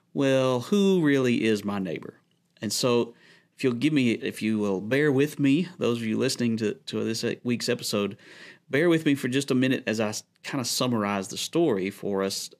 "Well, who really is my neighbor?" And so, if you'll give me, if you will bear with me, those of you listening to, to this week's episode, bear with me for just a minute as I kind of summarize the story for us